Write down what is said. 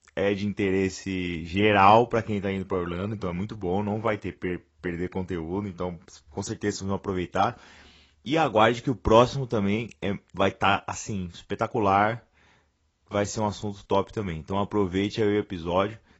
é de interesse geral para quem está indo para o então é muito bom não vai ter per, perder conteúdo então com certeza vão aproveitar e aguarde que o próximo também é vai estar tá, assim espetacular vai ser um assunto top também. Então aproveite aí o episódio.